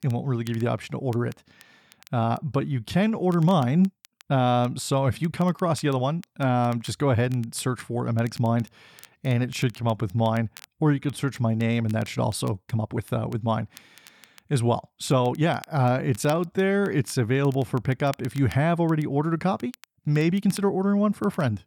and won't really give you the option to order it. Uh, but you can order mine. Um, so if you come across the other one, um, just go ahead and search for a mind and it should come up with mine. Or you could search my name and that should also come up with uh with mine as well so yeah uh, it's out there it's available for pickup if you have already ordered a copy maybe consider ordering one for a friend